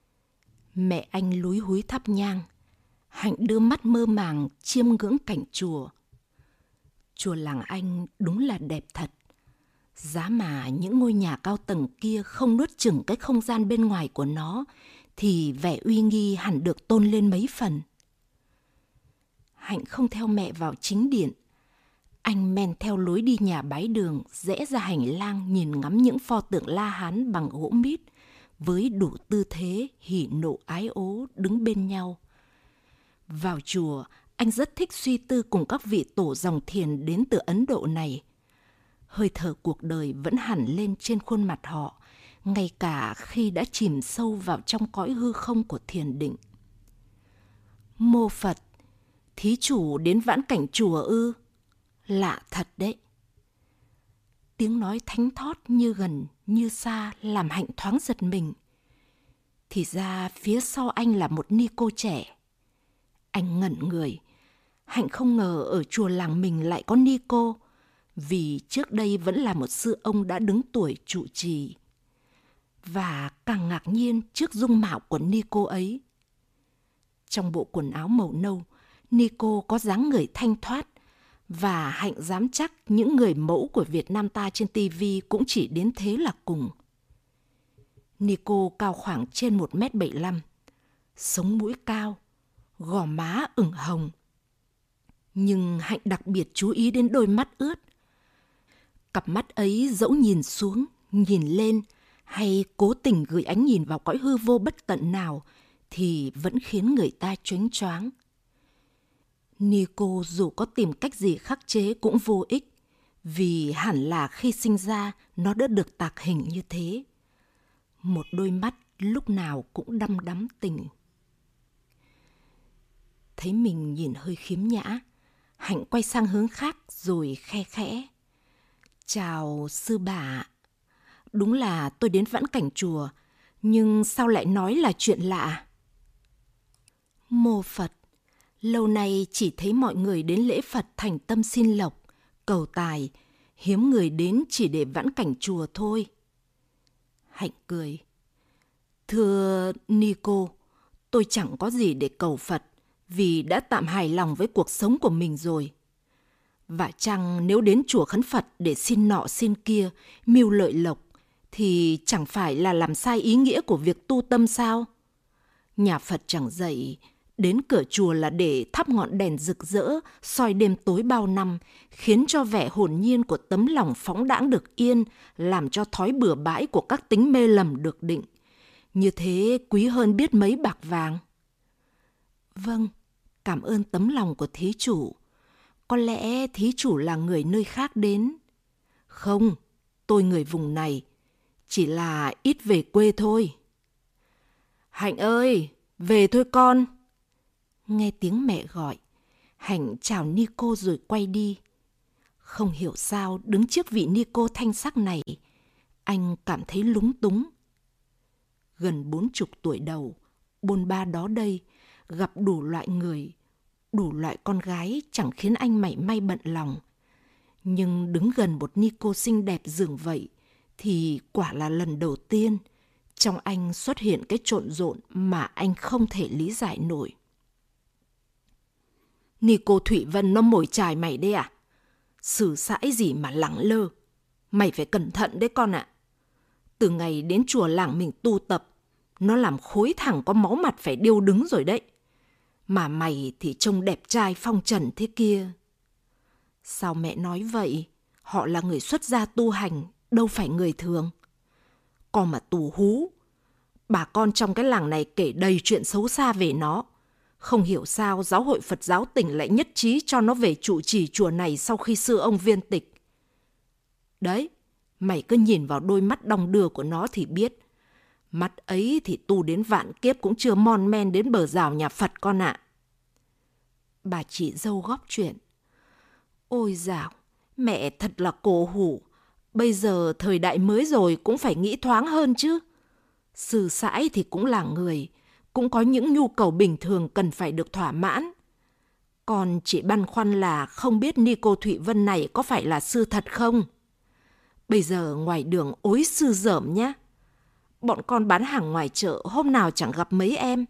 Mẹ anh lúi húi thắp nhang. Hạnh đưa mắt mơ màng chiêm ngưỡng cảnh chùa. Chùa làng anh đúng là đẹp thật giá mà những ngôi nhà cao tầng kia không nuốt chửng cái không gian bên ngoài của nó thì vẻ uy nghi hẳn được tôn lên mấy phần hạnh không theo mẹ vào chính điện anh men theo lối đi nhà bái đường rẽ ra hành lang nhìn ngắm những pho tượng la hán bằng gỗ mít với đủ tư thế hỷ nộ ái ố đứng bên nhau vào chùa anh rất thích suy tư cùng các vị tổ dòng thiền đến từ ấn độ này hơi thở cuộc đời vẫn hẳn lên trên khuôn mặt họ ngay cả khi đã chìm sâu vào trong cõi hư không của thiền định mô phật thí chủ đến vãn cảnh chùa ư lạ thật đấy tiếng nói thánh thót như gần như xa làm hạnh thoáng giật mình thì ra phía sau anh là một ni cô trẻ anh ngẩn người hạnh không ngờ ở chùa làng mình lại có ni cô vì trước đây vẫn là một sư ông đã đứng tuổi trụ trì. Và càng ngạc nhiên trước dung mạo của Nico ấy. Trong bộ quần áo màu nâu, Nico có dáng người thanh thoát và hạnh dám chắc những người mẫu của Việt Nam ta trên TV cũng chỉ đến thế là cùng. Nico cao khoảng trên 1m75, sống mũi cao, gò má ửng hồng nhưng hạnh đặc biệt chú ý đến đôi mắt ướt. Cặp mắt ấy dẫu nhìn xuống, nhìn lên hay cố tình gửi ánh nhìn vào cõi hư vô bất tận nào thì vẫn khiến người ta choáng choáng. Nico dù có tìm cách gì khắc chế cũng vô ích, vì hẳn là khi sinh ra nó đã được tạc hình như thế. Một đôi mắt lúc nào cũng đăm đắm tình thấy mình nhìn hơi khiếm nhã hạnh quay sang hướng khác rồi khe khẽ chào sư bà đúng là tôi đến vãn cảnh chùa nhưng sao lại nói là chuyện lạ mô phật lâu nay chỉ thấy mọi người đến lễ phật thành tâm xin lộc cầu tài hiếm người đến chỉ để vãn cảnh chùa thôi hạnh cười thưa nico tôi chẳng có gì để cầu phật vì đã tạm hài lòng với cuộc sống của mình rồi. Và chăng nếu đến chùa khấn Phật để xin nọ xin kia, mưu lợi lộc, thì chẳng phải là làm sai ý nghĩa của việc tu tâm sao? Nhà Phật chẳng dạy, đến cửa chùa là để thắp ngọn đèn rực rỡ, soi đêm tối bao năm, khiến cho vẻ hồn nhiên của tấm lòng phóng đãng được yên, làm cho thói bừa bãi của các tính mê lầm được định. Như thế quý hơn biết mấy bạc vàng. Vâng cảm ơn tấm lòng của thế chủ có lẽ thế chủ là người nơi khác đến không tôi người vùng này chỉ là ít về quê thôi hạnh ơi về thôi con nghe tiếng mẹ gọi hạnh chào nico rồi quay đi không hiểu sao đứng trước vị nico thanh sắc này anh cảm thấy lúng túng gần bốn chục tuổi đầu buôn ba đó đây Gặp đủ loại người, đủ loại con gái chẳng khiến anh mày may bận lòng. Nhưng đứng gần một Nico xinh đẹp dường vậy thì quả là lần đầu tiên trong anh xuất hiện cái trộn rộn mà anh không thể lý giải nổi. Nico Thủy Vân nó mồi trài mày đây à? Sử sãi gì mà lẳng lơ? Mày phải cẩn thận đấy con ạ. À. Từ ngày đến chùa làng mình tu tập, nó làm khối thẳng có máu mặt phải điêu đứng rồi đấy mà mày thì trông đẹp trai phong trần thế kia sao mẹ nói vậy họ là người xuất gia tu hành đâu phải người thường con mà tù hú bà con trong cái làng này kể đầy chuyện xấu xa về nó không hiểu sao giáo hội phật giáo tỉnh lại nhất trí cho nó về trụ trì chùa này sau khi xưa ông viên tịch đấy mày cứ nhìn vào đôi mắt đong đưa của nó thì biết mặt ấy thì tu đến vạn kiếp cũng chưa mon men đến bờ rào nhà phật con ạ à. bà chị dâu góp chuyện ôi rào, mẹ thật là cổ hủ bây giờ thời đại mới rồi cũng phải nghĩ thoáng hơn chứ sư sãi thì cũng là người cũng có những nhu cầu bình thường cần phải được thỏa mãn Còn chị băn khoăn là không biết ni cô thụy vân này có phải là sư thật không bây giờ ngoài đường ối sư dởm nhé bọn con bán hàng ngoài chợ hôm nào chẳng gặp mấy em.